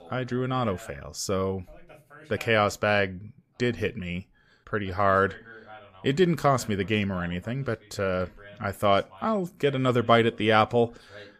I drew an auto fail. So the Chaos Bag did hit me pretty hard. It didn't cost me the game or anything, but uh, I thought I'll get another bite at the apple.